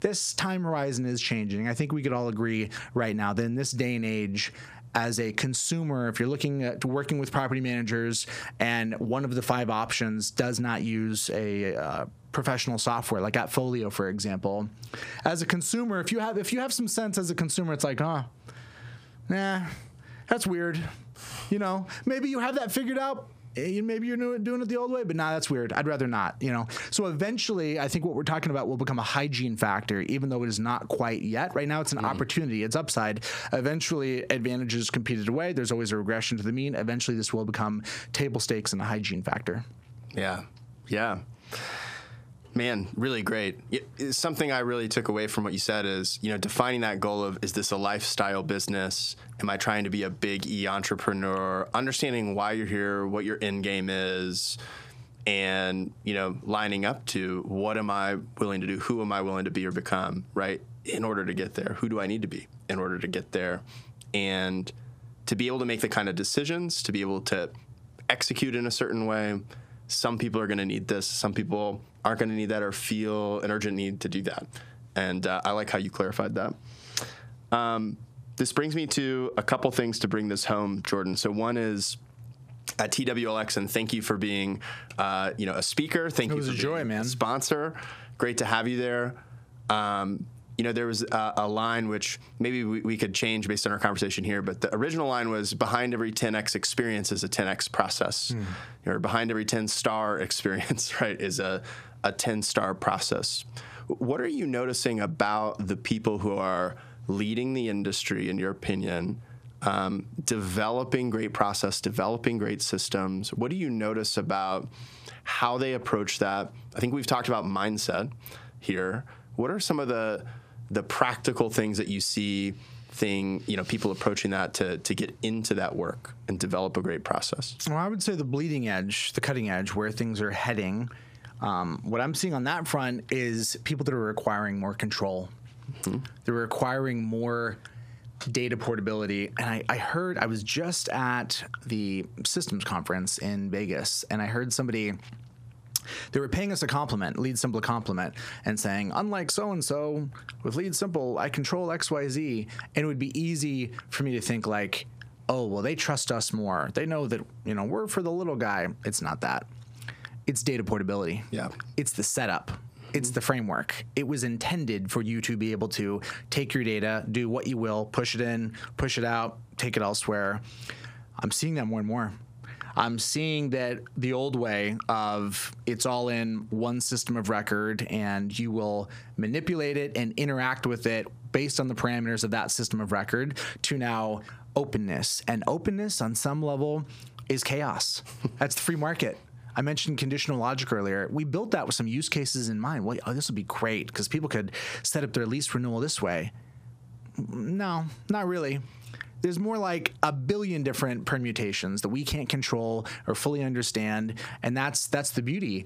this time horizon is changing. I think we could all agree right now that in this day and age, as a consumer, if you're looking at working with property managers and one of the five options does not use a uh, professional software like Folio, for example, as a consumer, if you have if you have some sense as a consumer, it's like, ah, oh, nah, that's weird. You know, maybe you have that figured out maybe you're doing it the old way but now nah, that's weird i'd rather not you know so eventually i think what we're talking about will become a hygiene factor even though it is not quite yet right now it's an mm-hmm. opportunity it's upside eventually advantages competed away there's always a regression to the mean eventually this will become table stakes and a hygiene factor yeah yeah man really great it's something i really took away from what you said is you know defining that goal of is this a lifestyle business Am I trying to be a big e entrepreneur? Understanding why you're here, what your end game is, and you know, lining up to what am I willing to do? Who am I willing to be or become? Right, in order to get there, who do I need to be in order to get there? And to be able to make the kind of decisions, to be able to execute in a certain way. Some people are going to need this. Some people aren't going to need that or feel an urgent need to do that. And uh, I like how you clarified that. Um, this brings me to a couple things to bring this home, Jordan. So one is at TWLX, and thank you for being, uh, you know, a speaker. Thank it you for a being joy, man. a sponsor. Great to have you there. Um, you know, there was a, a line which maybe we, we could change based on our conversation here, but the original line was: behind every ten X experience is a ten X process, mm. or you know, behind every ten star experience, right, is a, a ten star process. What are you noticing about the people who are Leading the industry, in your opinion, um, developing great process, developing great systems. What do you notice about how they approach that? I think we've talked about mindset here. What are some of the the practical things that you see, thing you know, people approaching that to to get into that work and develop a great process? Well, I would say the bleeding edge, the cutting edge, where things are heading. Um, what I'm seeing on that front is people that are requiring more control. Mm-hmm. Requiring more data portability. And I I heard I was just at the systems conference in Vegas, and I heard somebody, they were paying us a compliment, Lead Simple a compliment, and saying, unlike so-and-so, with Lead Simple, I control XYZ. And it would be easy for me to think like, oh, well, they trust us more. They know that, you know, we're for the little guy. It's not that. It's data portability. Yeah. It's the setup. It's the framework. It was intended for you to be able to take your data, do what you will, push it in, push it out, take it elsewhere. I'm seeing that more and more. I'm seeing that the old way of it's all in one system of record and you will manipulate it and interact with it based on the parameters of that system of record to now openness. And openness on some level is chaos. That's the free market. I mentioned conditional logic earlier. We built that with some use cases in mind. Well, oh, this would be great because people could set up their lease renewal this way. No, not really. There's more like a billion different permutations that we can't control or fully understand, and that's that's the beauty